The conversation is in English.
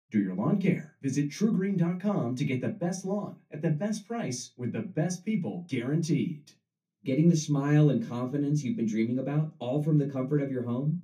do your lawn care visit truegreen.com to get the best lawn at the best price with the best people guaranteed getting the smile and confidence you've been dreaming about all from the comfort of your home